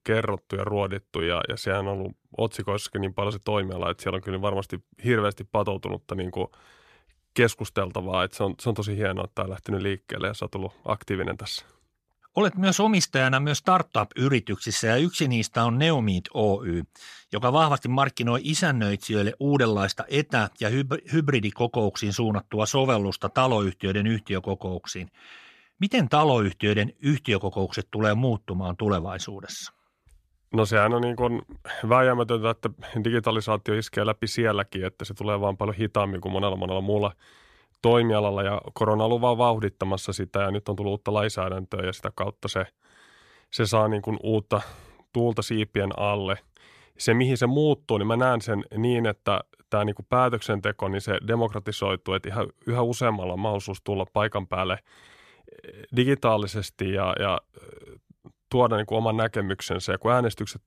kerrottu ja ruodittu ja, ja sehän on ollut otsikoissakin niin paljon se toimiala, että siellä on kyllä varmasti hirveästi patoutunutta niin kuin keskusteltavaa. Että se on, se, on, tosi hienoa, että tämä lähtenyt liikkeelle ja olet tullut aktiivinen tässä. Olet myös omistajana myös startup-yrityksissä ja yksi niistä on Neomit Oy, joka vahvasti markkinoi isännöitsijöille uudenlaista etä- ja hybr- hybridikokouksiin suunnattua sovellusta taloyhtiöiden yhtiökokouksiin. Miten taloyhtiöiden yhtiökokoukset tulee muuttumaan tulevaisuudessa? No sehän on niin kuin väijämätöntä, että digitalisaatio iskee läpi sielläkin, että se tulee vaan paljon hitaammin kuin monella monella muulla toimialalla ja korona on vauhdittamassa sitä ja nyt on tullut uutta lainsäädäntöä ja sitä kautta se, se saa niin kuin uutta tuulta siipien alle. Se mihin se muuttuu, niin mä näen sen niin, että tämä niin kuin päätöksenteko, niin se demokratisoituu, että ihan, yhä useammalla on mahdollisuus tulla paikan päälle digitaalisesti ja, ja Tuoda niin kuin oman näkemyksensä, ja kun äänestykset